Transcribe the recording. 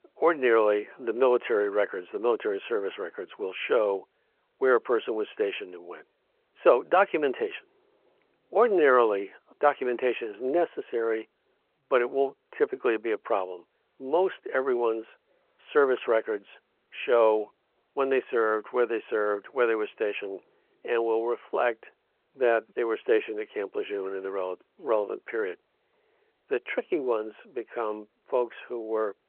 ordinarily the military records, the military service records will show where a person was stationed and when. So documentation. Ordinarily documentation is necessary, but it will typically be a problem. Most everyone's service records show when they served, where they served, where they were stationed, and will reflect that they were stationed at Camp Lejeune in the relevant period. The tricky ones become folks who were